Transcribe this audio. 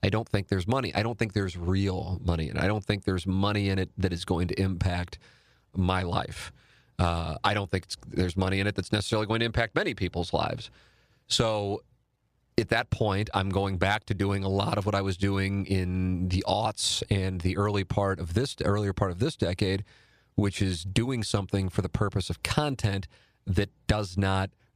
I don't think there's money. I don't think there's real money, and I don't think there's money in it that is going to impact my life. Uh, I don't think it's, there's money in it that's necessarily going to impact many people's lives. So, at that point, I'm going back to doing a lot of what I was doing in the aughts and the early part of this earlier part of this decade, which is doing something for the purpose of content that does not